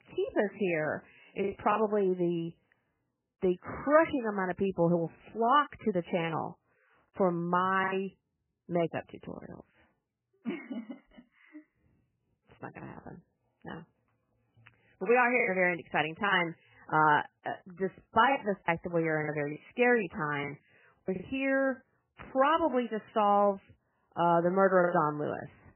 keep us here is probably the the crushing amount of people who will flock to the channel for my makeup tutorials. it's not going to happen, no. But we are here in a very exciting time, Uh despite the fact that we are in a very scary time. We're here. Probably to solve uh, the murder of Don Lewis.